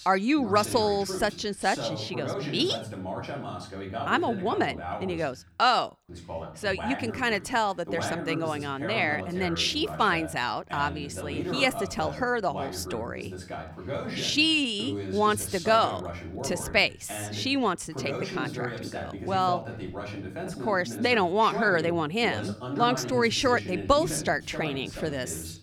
Are you Russell such and such? And she goes, Me? I'm a woman. And he goes, Oh. So you can kind of tell that there's something going on there. And then she finds out, obviously, he has to tell her the whole story. She wants to go to space, she wants to take the contract and go. Well, of course they don't want her they want him long story short they both start training for this